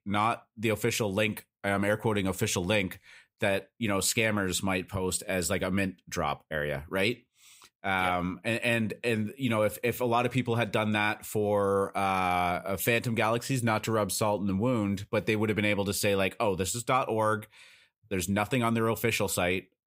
not the official link, I'm air quoting official link that you know scammers might post as like a mint drop area, right? Yeah. Um, and, and and you know, if if a lot of people had done that for uh Phantom Galaxies, not to rub salt in the wound, but they would have been able to say, like, oh, this is.org. There's nothing on their official site